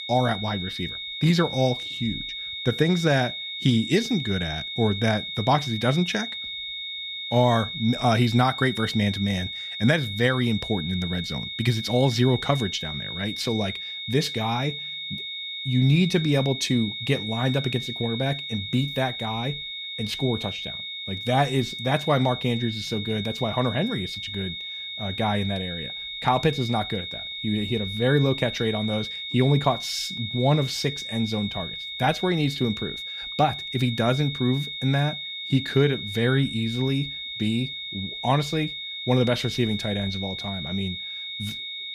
are at wide receiver. These are all huge. The things that he isn't good at or that the boxes he doesn't check are uh, he's not great versus man to man. And that is very important in the red zone because it's all zero coverage down there, right? So, like this guy, you need to be able to get lined up against the quarterback and beat that guy and score a touchdown. Like that is that's why Mark Andrews is so good. That's why Hunter Henry is such a good uh, guy in that area. Kyle Pitts is not good at that. He, he had a very low catch rate on those. He only caught one of six end zone targets. That's where he needs to improve. But if he does improve in that, he could very easily be, honestly, one of the best receiving tight ends of all time. I mean,